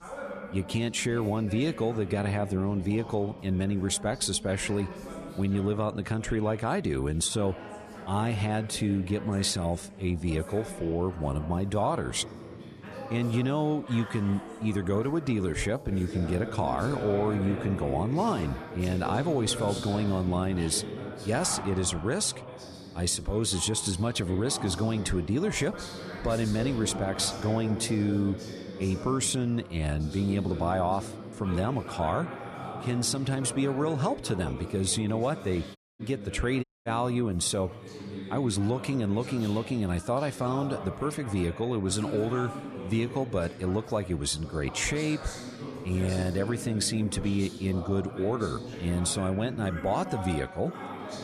you can't share one vehicle. They've got to have their own vehicle in many respects, especially when you live out in the country like I do. And so I had to get myself a vehicle for one of my daughters. And you know, you can either go to a dealership and you can get a car or you can go online. And I've always felt going online is yes, it is a risk. I suppose it's just as much of a risk as going to a dealership. But in many respects, going to a person and being able to buy off from them a car can sometimes be a real help to them because you know what? They can't get the trade value. And so I was looking and looking and looking, and I thought I found the perfect vehicle. It was an older vehicle, but it looked like it was in great shape and everything seemed to be in good order. And so I went and I bought the vehicle.